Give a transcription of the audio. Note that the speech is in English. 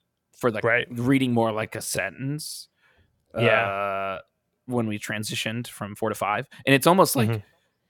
for like right. reading more like a sentence. Yeah. Uh, when we transitioned from four to five, and it's almost like